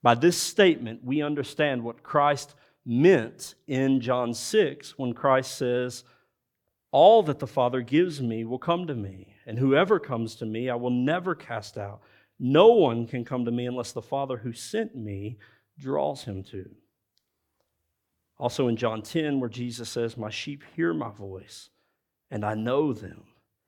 By this statement, we understand what Christ. Meant in John 6, when Christ says, All that the Father gives me will come to me, and whoever comes to me, I will never cast out. No one can come to me unless the Father who sent me draws him to. Also in John 10, where Jesus says, My sheep hear my voice, and I know them,